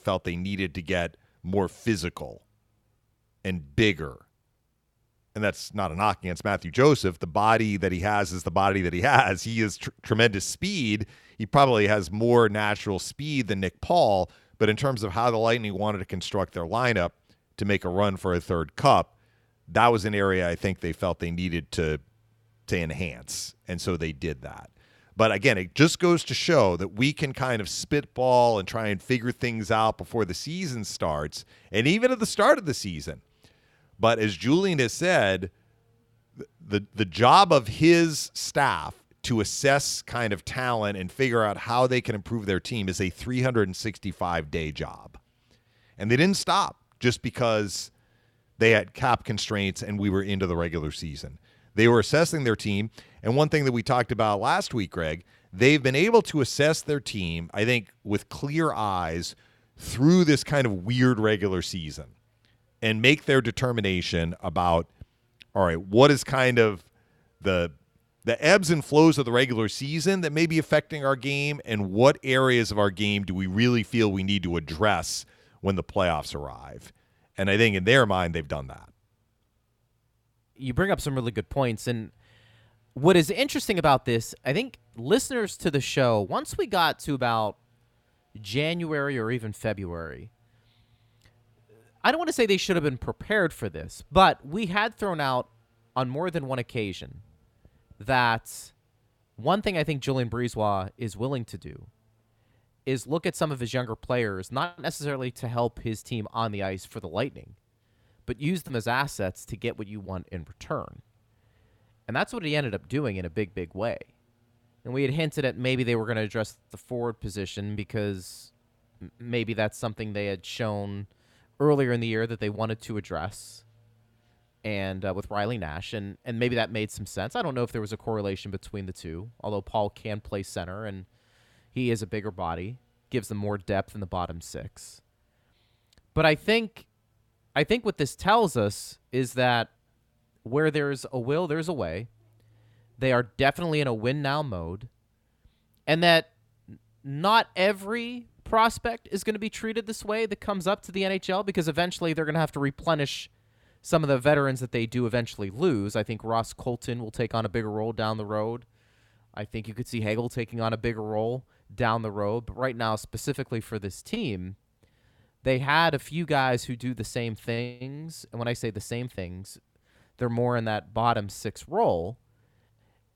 felt they needed to get more physical and bigger and that's not a knock against matthew joseph the body that he has is the body that he has he has tr- tremendous speed he probably has more natural speed than nick paul but in terms of how the lightning wanted to construct their lineup to make a run for a third cup that was an area i think they felt they needed to, to enhance and so they did that but again, it just goes to show that we can kind of spitball and try and figure things out before the season starts and even at the start of the season. But as Julian has said, the, the job of his staff to assess kind of talent and figure out how they can improve their team is a 365 day job. And they didn't stop just because they had cap constraints and we were into the regular season they were assessing their team and one thing that we talked about last week greg they've been able to assess their team i think with clear eyes through this kind of weird regular season and make their determination about all right what is kind of the the ebbs and flows of the regular season that may be affecting our game and what areas of our game do we really feel we need to address when the playoffs arrive and i think in their mind they've done that you bring up some really good points. And what is interesting about this, I think listeners to the show, once we got to about January or even February, I don't want to say they should have been prepared for this, but we had thrown out on more than one occasion that one thing I think Julian Briesois is willing to do is look at some of his younger players, not necessarily to help his team on the ice for the Lightning. But use them as assets to get what you want in return, and that's what he ended up doing in a big, big way. And we had hinted at maybe they were going to address the forward position because maybe that's something they had shown earlier in the year that they wanted to address. And uh, with Riley Nash, and and maybe that made some sense. I don't know if there was a correlation between the two. Although Paul can play center, and he is a bigger body, gives them more depth in the bottom six. But I think i think what this tells us is that where there's a will there's a way they are definitely in a win now mode and that not every prospect is going to be treated this way that comes up to the nhl because eventually they're going to have to replenish some of the veterans that they do eventually lose i think ross colton will take on a bigger role down the road i think you could see hegel taking on a bigger role down the road but right now specifically for this team they had a few guys who do the same things, and when I say the same things, they're more in that bottom six role.